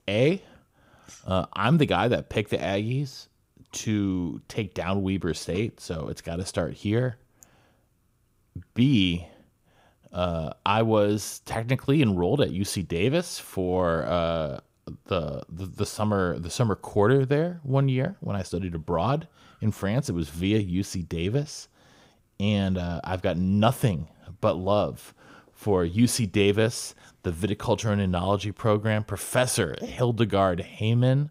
a. Uh, I'm the guy that picked the Aggies to take down Weber State. so it's got to start here. B, uh, I was technically enrolled at UC Davis for uh, the, the, the summer the summer quarter there one year. When I studied abroad in France, it was via UC Davis and uh, I've got nothing but love for UC Davis, the Viticulture and Enology Program, Professor Hildegard Heyman.